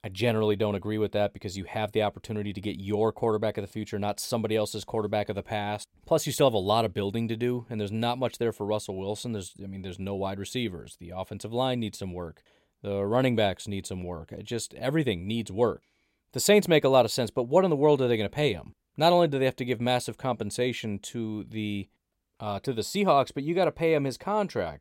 I generally don't agree with that because you have the opportunity to get your quarterback of the future, not somebody else's quarterback of the past. Plus you still have a lot of building to do and there's not much there for Russell Wilson. There's I mean, there's no wide receivers. The offensive line needs some work the running backs need some work. It just everything needs work. The Saints make a lot of sense, but what in the world are they going to pay him? Not only do they have to give massive compensation to the uh, to the Seahawks, but you got to pay him his